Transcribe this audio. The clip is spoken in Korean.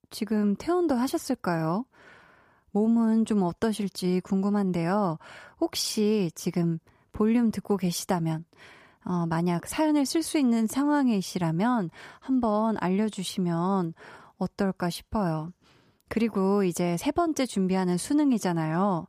지금 퇴원도 하셨을까요? 몸은 좀 어떠실지 궁금한데요. 혹시 지금 볼륨 듣고 계시다면, 어, 만약 사연을 쓸수 있는 상황이시라면 한번 알려주시면 어떨까 싶어요. 그리고 이제 세 번째 준비하는 수능이잖아요.